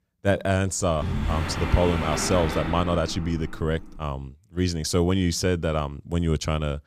that answer um, to the problem ourselves that might not actually be the correct um, reasoning so when you said that um, when you were trying